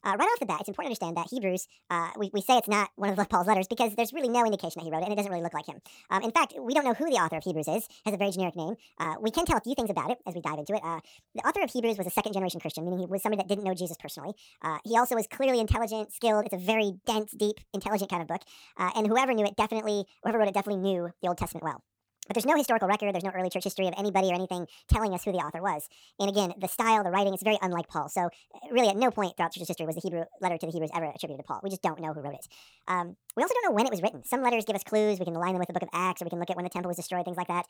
uh, right off the bat, it's important to understand that Hebrews, uh, we, we say it's not one of the, Paul's letters because there's really no indication that he wrote it, and it doesn't really look like him. Um, in fact we don't know who the author of hebrews is has a very generic name uh, we can tell a few things about it as we dive into it uh, the author of hebrews was a second generation christian meaning he was somebody that didn't know jesus personally uh, he also was clearly intelligent skilled it's a very dense deep intelligent kind of book uh, and whoever knew it definitely whoever wrote it definitely knew the old testament well but there's no historical record. There's no early church history of anybody or anything telling us who the author was. And again, the style, the writing, it's very unlike Paul. So, really, at no point throughout church's history was the Hebrew letter to the Hebrews ever attributed to Paul. We just don't know who wrote it. Um, we also don't know when it was written. Some letters give us clues. We can align them with the book of Acts, or we can look at when the temple was destroyed, things like that.